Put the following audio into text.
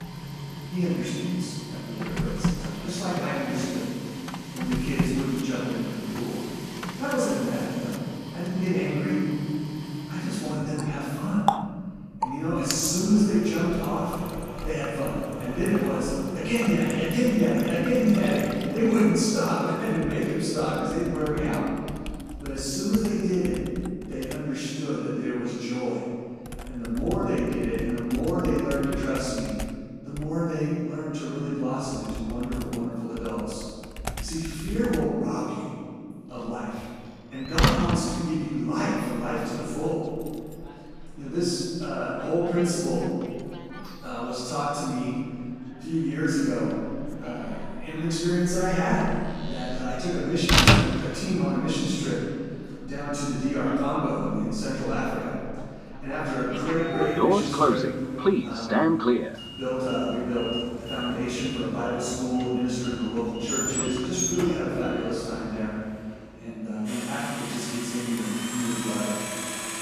He understands that we get afraid sometimes, just like I understood when the kids wouldn't jump into the pool. And I wasn't mad at them, I didn't get angry. I just wanted them to have fun. And you know, as soon as they jumped off, they had fun. And then it was again, daddy, again, daddy, again, daddy. They wouldn't stop. And I had to make them stop because they'd wear me out. But as soon as they did it, they understood that there was joy. And the more they did it and the more they learned to trust me, the more they learned to really blossom into wonderful, wonderful adults. You see, fear will rob you of life. And God wants to give you life and life to the full. You know, this uh, whole principle. Uh, was taught to me a few years ago uh, in an experience that I had. That uh, I took a missions a, a team on a missions trip down to the DR Congo in, in Central Africa, and after a great great missions trip, um, built a, we built the foundation for a Bible school and ministered in the local churches and just really had a fabulous time there. And uh, you know Africa just gets in your in your blood.